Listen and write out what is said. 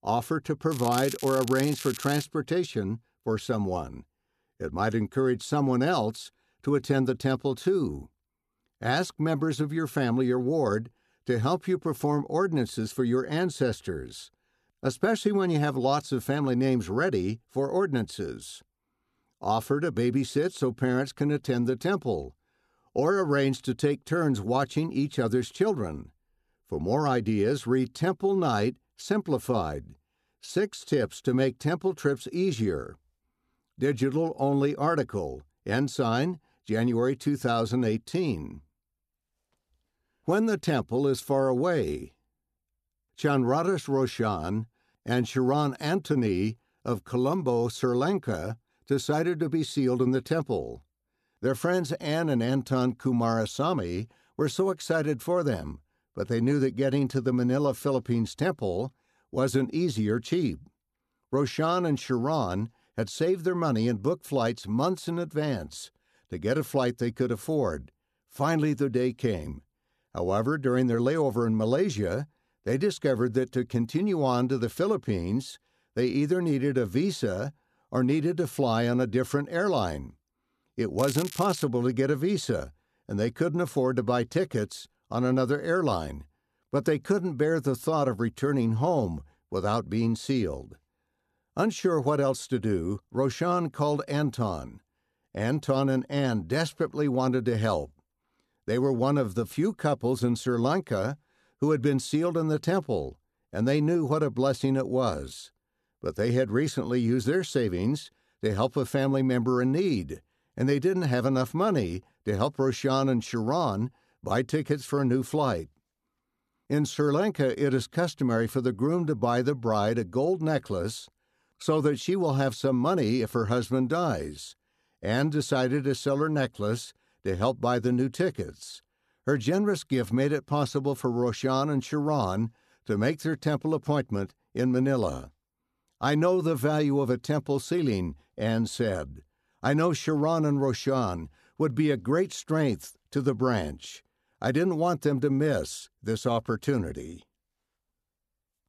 offer to provide or arrange for transportation for someone. It might encourage someone else to attend the temple too. Ask members of your family or ward to help you perform ordinances for your ancestors, especially when you have lots of family names ready for ordinances. Offer to babysit so parents can attend the temple, or arrange to take turns watching each other's children. For more ideas, read Temple Night Simplified Six Tips to Make Temple Trips Easier. Digital only article, Ensign, sign January 2018. When the temple is far away, Chandratas Roshan and Shiran Antony of Colombo, Sri Lanka decided to be sealed in the temple. Their friends Ann and Anton Kumarasamy were so excited for them, but they knew that getting to the Manila Philippines temple was an easier cheap. Roshan and Shiran had saved their money and booked flights months in advance to get a flight they could afford. Finally, the day came. However, during their layover in Malaysia, they discovered that to continue on to the Philippines, they either needed a visa or needed to fly on a different airline. It wasn't possible to get a visa, and they couldn't afford to buy tickets on another airline, but they couldn't bear the thought of returning home without being sealed. Unsure what else to do, Roshan called Anton. Anton and Ann desperately wanted to help. They were one of the few couples in Sri Lanka who had been sealed in the temple, and they knew what a blessing it was. But they had recently used their savings to help a family member in need, and they didn't have enough money to help Roshan and Sharon buy tickets for a new flight. In Sri Lanka, it is customary for the groom to buy the bride a gold necklace. So that she will have some money if her husband dies. Anne decided to sell her necklace to help buy the new tickets. Her generous gift made it possible for Roshan and Sharon to make their temple appointment in Manila. I know the value of a temple ceiling, Anne said. I know Sharon and Roshan would be a great strength to the branch. I didn't want them to miss this opportunity.